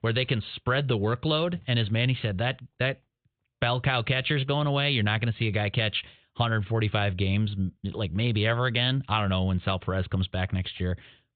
where they can spread the workload. And as Manny said, that that bell cow catcher going away. You're not going to see a guy catch 145 games like maybe ever again. I don't know when Sal Perez comes back next year,